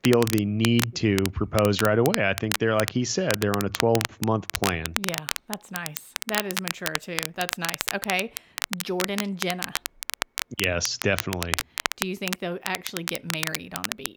feel the need to propose right away i think they're like he said they're on a 12 month plan yeah that's nice that is mature too that's nice okay jordan and jenna yes definitely do you think they'll actually get married on the